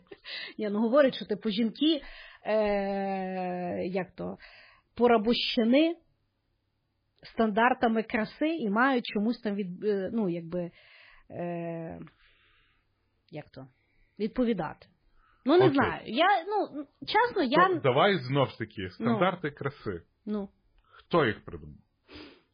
ну, говорить, що ти по жінки е, поробощені стандартами краси і мають чомусь. там від, Ну, якби, е, Як то відповідати. Ну, не Окей. Знаю, я, ну, чесно, Хто, я... Давай знов таки стандарти ну, краси. Ну. Хто їх